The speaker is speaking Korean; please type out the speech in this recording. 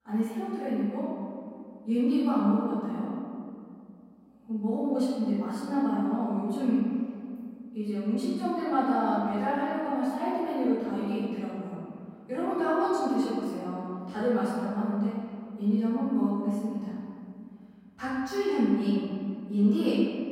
안에 새우 들어있는 거? 윤디 이거 안 먹어봤다요? 먹어 보고 싶은데 맛있나 봐요. 요즘 이제 음식점들마다 배달하려고 하면 사이드 메뉴로 다 이게 있더라고요. 여러분도 한번쯤 드셔 보세요. 다들 맛있다고 하는데 예니도 한번 먹어 보겠습니다. 박주현 님. 옌디